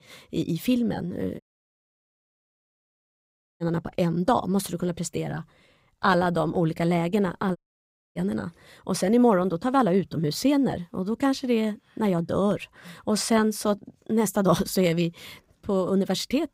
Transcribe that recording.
i, i filmen. scenerna på en dag, måste du kunna prestera alla de olika lägena, alla scenerna. Och sen imorgon, då tar vi alla utomhusscener och då kanske det är när jag dör. Och sen så nästa dag så är vi på